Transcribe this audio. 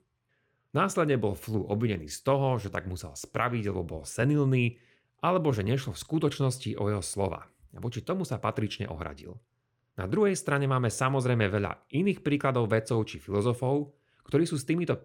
Následne bol Flu obvinený z toho, že tak musel spraviť, lebo bol senilný, alebo že nešlo v skutočnosti o jeho slova. Voči tomu sa patrične ohradil. Na druhej strane máme samozrejme veľa iných príkladov vedcov či filozofov, ktorí sú s týmito